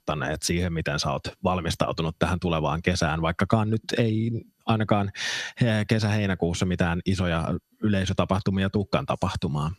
siihen, miten sä oot valmistautunut tähän tulevaan kesään, vaikkakaan nyt ei ainakaan kesä-heinäkuussa mitään isoja yleisötapahtumia tukkaan tapahtumaan?